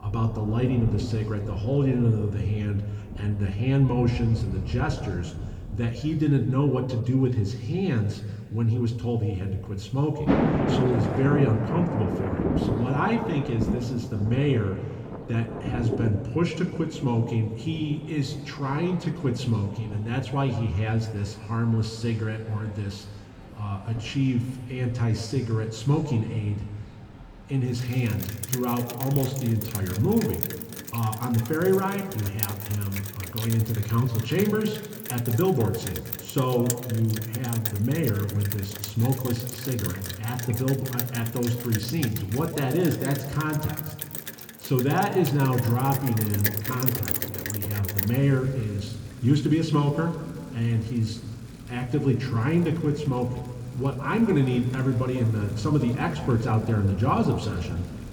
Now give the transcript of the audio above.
about the lighting of the cigarette, the holding of the hand, and the hand motions and the gestures that he didn't know what to do with his hands. When he was told he had to quit smoking. So it was very uncomfortable for him. So, what I think is this is the mayor that has been pushed to quit smoking. He is trying to quit smoking, and that's why he has this harmless cigarette or this uh, Achieve Anti Cigarette Smoking Aid in his hand throughout almost the entire movie. Uh, on the ferry ride, you have him uh, going into the council chambers at the billboard scene so you have the mayor with this smokeless cigarette at the billboard at those three scenes what that is that's context so that is now dropping in context that we have the mayor is used to be a smoker and he's actively trying to quit smoking what i'm going to need everybody in the some of the experts out there in the jaws obsession